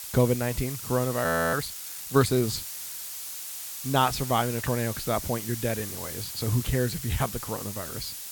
COVID nineteen coronavirus versus not surviving a tornado. Because at to that point, you're dead anyways. So who cares if you have the coronavirus?